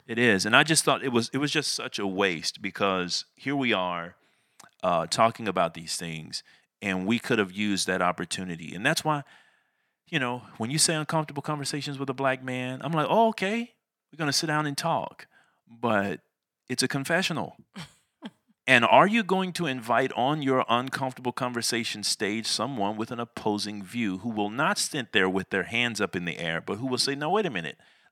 it is, and I just thought it was it was just such a waste because here we are uh talking about these things, and we could have used that opportunity and that's why you know when you say uncomfortable conversations with a black man, i'm like, oh, okay, we're going to sit down and talk, but it's a confessional. And are you going to invite on your uncomfortable conversation stage someone with an opposing view who will not sit there with their hands up in the air, but who will say, no, wait a minute,